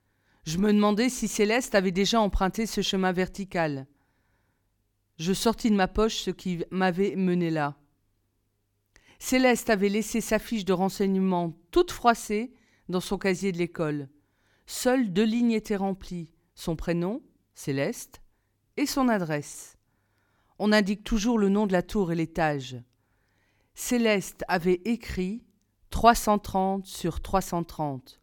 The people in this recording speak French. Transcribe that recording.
Je me demandais si Céleste avait déjà emprunté ce chemin vertical. Je sortis de ma poche ce qui m'avait mené là. Céleste avait laissé sa fiche de renseignement toute froissée dans son casier de l'école. Seules deux lignes étaient remplies, son prénom, Céleste, et son adresse. On indique toujours le nom de la tour et l'étage. Céleste avait écrit 330 sur 330.